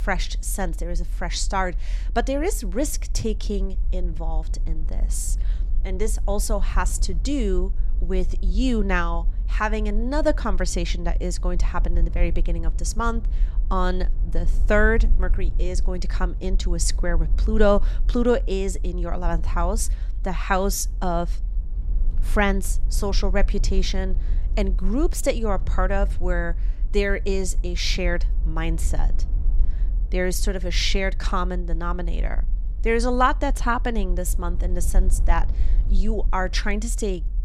sense there is a fresh start but there is risk taking involved in this and this also has to do with you now having another conversation that is going to happen in the very beginning of this month on the third, Mercury is going to come into a square with Pluto. Pluto is in your 11th house, the house of friends, social reputation, and groups that you are a part of where there is a shared mindset. There is sort of a shared common denominator. There is a lot that's happening this month in the sense that you are trying to stay